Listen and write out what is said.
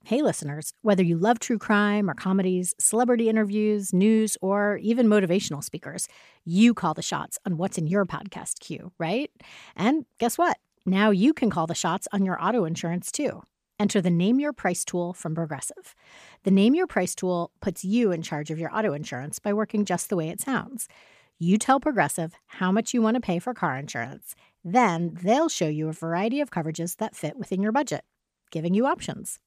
Hey, listeners, whether you love true crime or comedies, celebrity interviews, news, or even motivational speakers, you call the shots on what's in your podcast queue, right? And guess what? Now you can call the shots on your auto insurance too. Enter the Name Your Price tool from Progressive. The Name Your Price tool puts you in charge of your auto insurance by working just the way it sounds. You tell Progressive how much you want to pay for car insurance, then they'll show you a variety of coverages that fit within your budget. Giving you options.